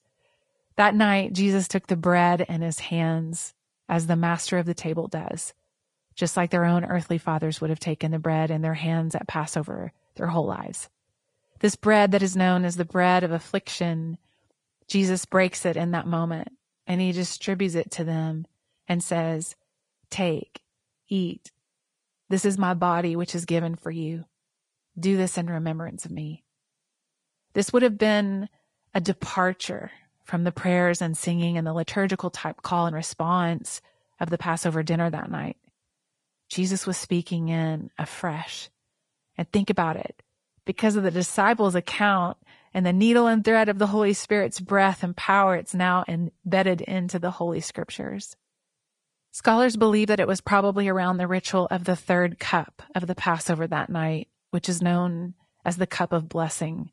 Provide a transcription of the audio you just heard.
That night Jesus took the bread and his hands as the master of the table does, just like their own earthly fathers would have taken the bread and their hands at Passover. Their whole lives. This bread that is known as the bread of affliction, Jesus breaks it in that moment and he distributes it to them and says, Take, eat. This is my body, which is given for you. Do this in remembrance of me. This would have been a departure from the prayers and singing and the liturgical type call and response of the Passover dinner that night. Jesus was speaking in afresh. And think about it. Because of the disciples' account and the needle and thread of the Holy Spirit's breath and power, it's now embedded into the Holy Scriptures. Scholars believe that it was probably around the ritual of the third cup of the Passover that night, which is known as the cup of blessing